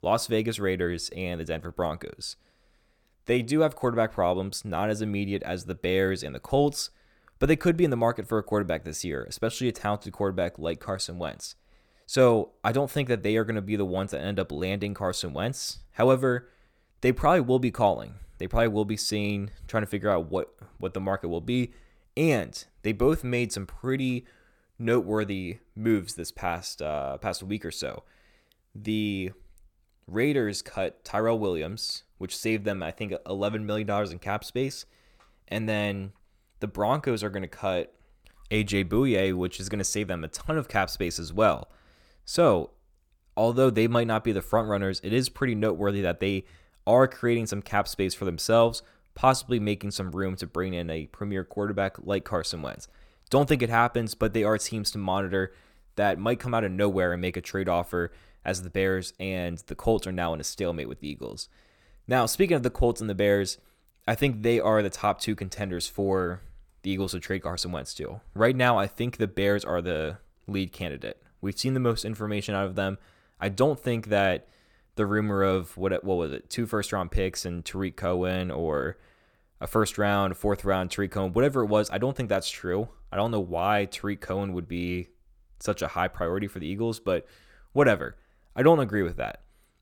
Las Vegas Raiders and the Denver Broncos they do have quarterback problems not as immediate as the bears and the colts but they could be in the market for a quarterback this year especially a talented quarterback like carson wentz so i don't think that they are going to be the ones that end up landing carson wentz however they probably will be calling they probably will be seeing trying to figure out what what the market will be and they both made some pretty noteworthy moves this past uh past week or so the raiders cut tyrell williams which saved them, I think, eleven million dollars in cap space, and then the Broncos are going to cut AJ Bouye, which is going to save them a ton of cap space as well. So, although they might not be the front runners, it is pretty noteworthy that they are creating some cap space for themselves, possibly making some room to bring in a premier quarterback like Carson Wentz. Don't think it happens, but they are teams to monitor that might come out of nowhere and make a trade offer. As the Bears and the Colts are now in a stalemate with the Eagles. Now speaking of the Colts and the Bears, I think they are the top two contenders for the Eagles to trade Carson Wentz to. Right now, I think the Bears are the lead candidate. We've seen the most information out of them. I don't think that the rumor of what what was it, two first round picks and Tariq Cohen or a first round, fourth round Tariq Cohen, whatever it was, I don't think that's true. I don't know why Tariq Cohen would be such a high priority for the Eagles, but whatever. I don't agree with that